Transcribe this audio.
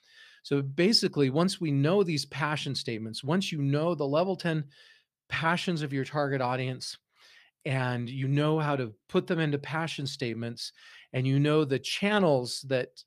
So basically once we know these passion statements, once you know the level 10 passions of your target audience and you know how to put them into passion statements and you know the channels that